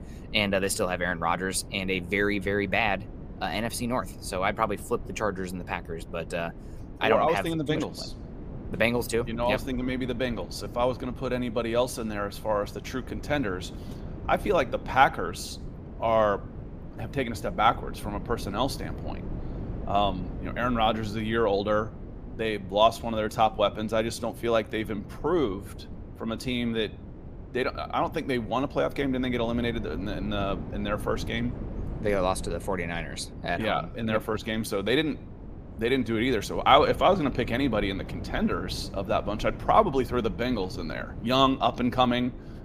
and uh, they still have Aaron Rodgers and a very, very bad uh, NFC North. So I'd probably flip the Chargers and the Packers, but uh, I don't. I was have thinking the Bengals, the Bengals too. You know, yep. I was thinking maybe the Bengals. If I was going to put anybody else in there as far as the true contenders, I feel like the Packers are have taken a step backwards from a personnel standpoint. Um, You know, Aaron Rodgers is a year older. They've lost one of their top weapons. I just don't feel like they've improved from a team that they don't, I don't think they want a playoff game. Didn't they get eliminated in the, in the, in their first game? They lost to the 49ers at yeah, in their yep. first game. So they didn't, they didn't do it either. So I, if I was going to pick anybody in the contenders of that bunch, I'd probably throw the Bengals in there. Young up and coming,